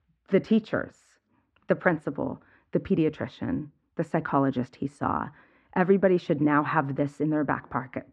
the teachers the principal the pediatrician the psychologist he saw everybody should now have this in their back pocket,